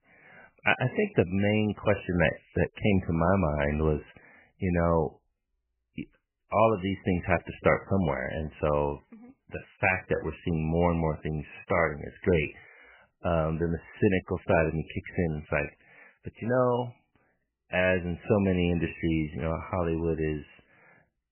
I, I think the main question that that came to my mind was, you know. All of these things have to start somewhere, and so mm-hmm. the fact that we're seeing more and more things starting is great. Um, then the cynical side of me kicks in. It's like, but you know, as in so many industries, you know, Hollywood